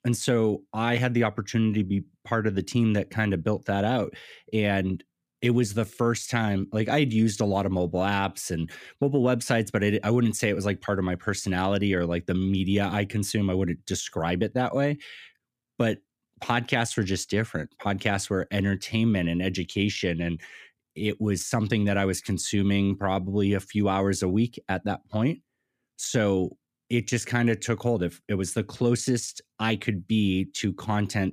and so i had the opportunity to be part of the team that kind of built that out and it was the first time like i had used a lot of mobile apps and mobile websites but i, I wouldn't say it was like part of my personality or like the media i consume i wouldn't describe it that way but podcasts were just different podcasts were entertainment and education and it was something that i was consuming probably a few hours a week at that point so it just kind of took hold if it was the closest i could be to content